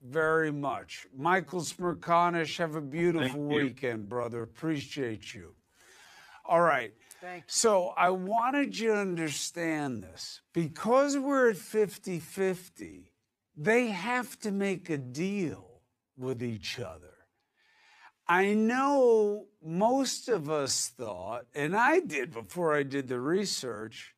very much. Michael Smirkanish, have a beautiful thank weekend, you. brother. Appreciate you. All right. Thank so you. I wanted you to understand this. Because we're at 50 50, they have to make a deal with each other. I know most of us thought, and I did before I did the research,